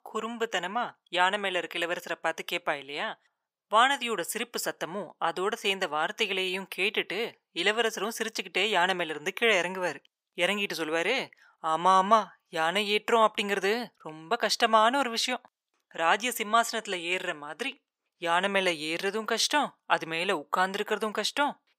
குறும்புத்தனமா யானை மேல இருக்க இளவரசரை பார்த்து கேட்பா இல்லையா வானதியோட சிரிப்பு சத்தமும் அதோடு சேர்ந்த வார்த்தைகளையும் கேட்டுட்டு இளவரசரும் சிரிச்சுக்கிட்டே யானை மேலிருந்து கீழே இறங்குவார் இறங்கிட்டு சொல்வாரு ஆமாம் ஆமா யானை ஏற்றோம் அப்படிங்கிறது ரொம்ப கஷ்டமான ஒரு விஷயம் ராஜ்ய சிம்மாசனத்தில் ஏறுற மாதிரி யானை மேலே ஏறுறதும் கஷ்டம் அது மேலே உட்கார்ந்துருக்கிறதும் கஷ்டம்